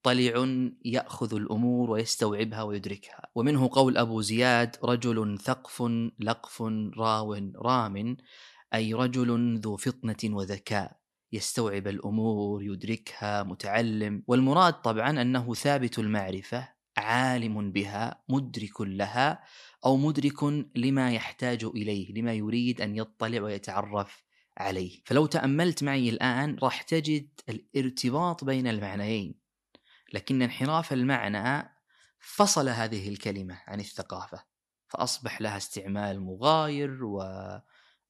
يأخذ الأمور ويستوعبها ويدركها ومنه قول أبو زياد رجل ثقف لقف راو رام أي رجل ذو فطنة وذكاء يستوعب الامور يدركها متعلم والمراد طبعا انه ثابت المعرفه عالم بها مدرك لها او مدرك لما يحتاج اليه لما يريد ان يطلع ويتعرف عليه فلو تاملت معي الان راح تجد الارتباط بين المعنيين لكن انحراف المعنى فصل هذه الكلمه عن الثقافه فاصبح لها استعمال مغاير و